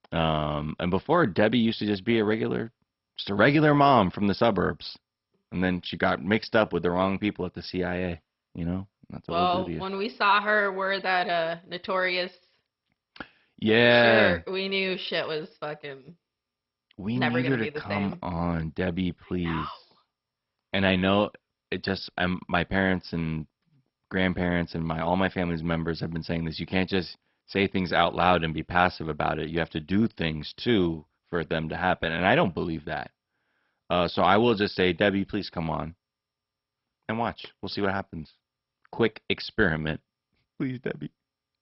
Um And before Debbie used to just be a regular, just a regular mom from the suburbs, and then she got mixed up with the wrong people at the CIA. You know, that's what well, we'll do to you. when we saw her we're that uh, notorious. Yeah, shirt? we knew shit was fucking. We Never need gonna her be to the come same. on, Debbie, please. I and I know it just i my parents and grandparents and my all my family's members have been saying this. You can't just say things out loud and be passive about it. You have to do things too for them to happen. And I don't believe that, uh, so I will just say, Debbie, please come on, and watch. We'll see what happens. Quick experiment. Please, Debbie.